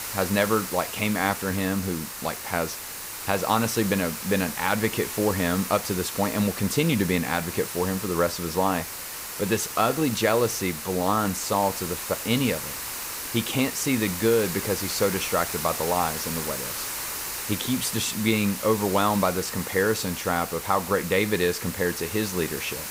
has never like came after him. Who like has, has honestly been a, been an advocate for him up to this point and will continue to be an advocate for him for the rest of his life but this ugly jealousy blinds saul to the f- any of it he can't see the good because he's so distracted by the lies and the what ifs he keeps being overwhelmed by this comparison trap of how great david is compared to his leadership